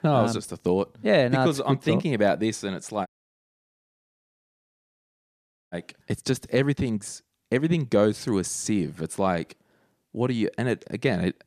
Um, that was just a thought. Yeah, no, because it's I'm thinking thought. about this and it's like it's just everything's everything goes through a sieve. It's like what are you? And it again, it